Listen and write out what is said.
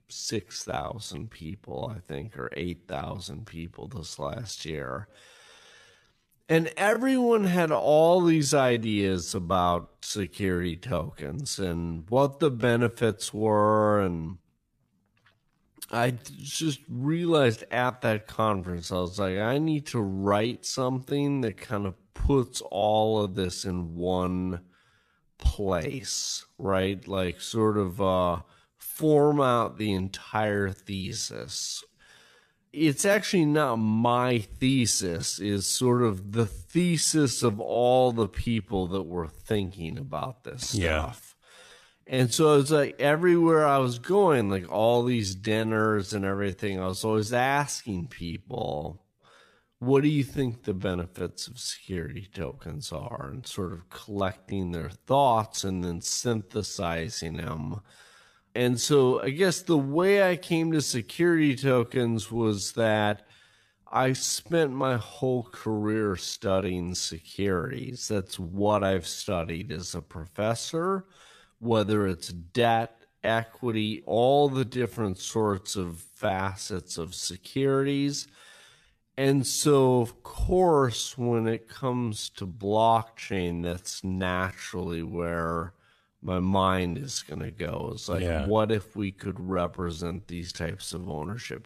six thousand people, I think, or eight thousand people this last year. And everyone had all these ideas about security tokens and what the benefits were, and. I just realized at that conference I was like I need to write something that kind of puts all of this in one place, right? Like sort of uh, form out the entire thesis. It's actually not my thesis, it's sort of the thesis of all the people that were thinking about this stuff. Yeah. And so I was like everywhere I was going, like all these dinners and everything, I was always asking people, what do you think the benefits of security tokens are and sort of collecting their thoughts and then synthesizing them. And so I guess the way I came to security tokens was that I've spent my whole career studying securities. That's what I've studied as a professor. Whether it's debt, equity, all the different sorts of facets of securities, and so of course, when it comes to blockchain, that's naturally where my mind is going to go. Is like, yeah. what if we could represent these types of ownership